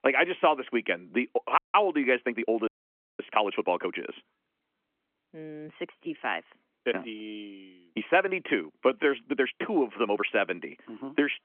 Like I just saw this weekend the how old do you guys think the oldest college football coach is? Mm, 65. 50. Yeah. He's 72, but there's there's two of them over 70. Mm-hmm. There's